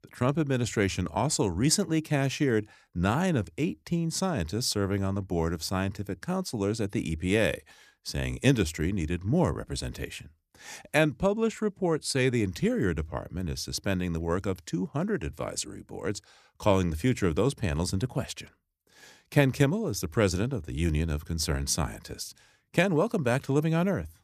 the Trump administration also recently cashiered nine of 18 scientists serving on the board of scientific counselors at the EPA, saying industry needed more representation. And published reports say the Interior Department is suspending the work of 200 advisory boards, calling the future of those panels into question. Ken Kimmel is the president of the Union of Concerned Scientists. Ken, welcome back to Living on Earth.